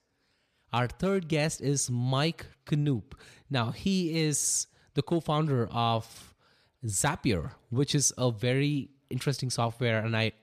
Our third guest is Mike Knoop. Now he is the co-founder of Zapier, which is a very interesting software, and I,